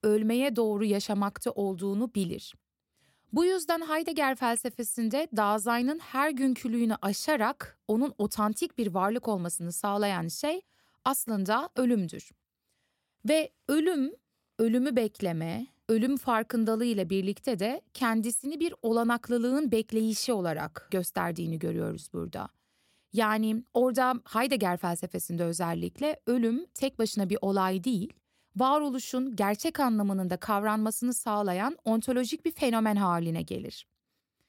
ölmeye doğru yaşamakta olduğunu bilir. Bu yüzden Heidegger felsefesinde Dazayn'ın her günkülüğünü aşarak onun otantik bir varlık olmasını sağlayan şey aslında ölümdür. Ve ölüm, ölümü bekleme, ölüm farkındalığı ile birlikte de kendisini bir olanaklılığın bekleyişi olarak gösterdiğini görüyoruz burada. Yani orada Heidegger felsefesinde özellikle ölüm tek başına bir olay değil, varoluşun gerçek anlamının da kavranmasını sağlayan ontolojik bir fenomen haline gelir.